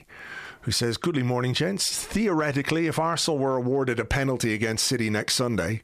Who says, Good morning, gents. Theoretically, if Arsenal were awarded a penalty against City next Sunday,